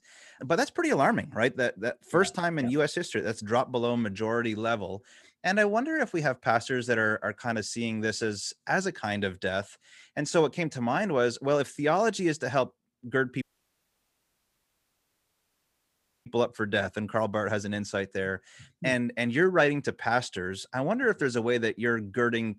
but that's pretty alarming, right? That that first time in U.S. history, that's dropped below majority level, and I wonder if we have pastors that are are kind of seeing this as as a kind of death. And so, what came to mind was, well, if theology is to help gird people up for death, and Carl Bart has an insight there, mm-hmm. and and you're writing to pastors, I wonder if there's a way that you're girding